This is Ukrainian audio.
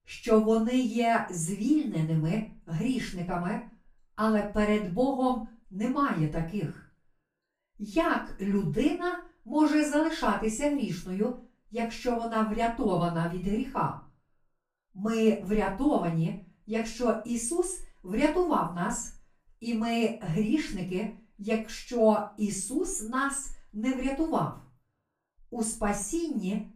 що вони є звільненими грішниками, але перед Богом немає таких. Як людина може залишатися грішною? Якщо вона врятована від гріха, ми врятовані, якщо Ісус врятував нас, і ми грішники, якщо Ісус нас не врятував. У спасінні